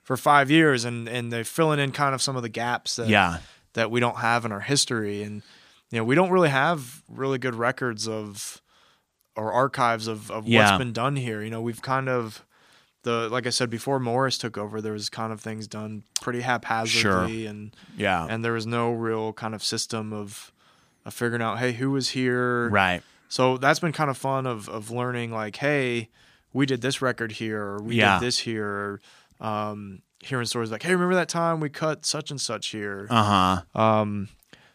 for five years, and and they're filling in kind of some of the gaps that yeah. that we don't have in our history, and you know we don't really have really good records of or archives of of yeah. what's been done here. You know, we've kind of the like I said before, Morris took over. There was kind of things done pretty haphazardly, sure. and yeah. and there was no real kind of system of of figuring out hey, who was here, right? So that's been kind of fun of of learning like, hey, we did this record here, or we yeah. did this here, or, um, hearing stories like, Hey, remember that time we cut such and such here? Uh-huh. Um,